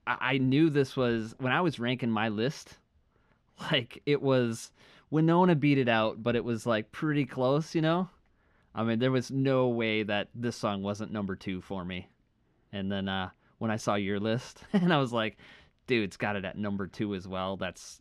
I-, I knew this was when I was ranking my list, like it was Winona beat it out, but it was like pretty close, you know. I mean, there was no way that this song wasn't number two for me. And then, uh, when I saw your list, and I was like, dude's got it at number two as well, that's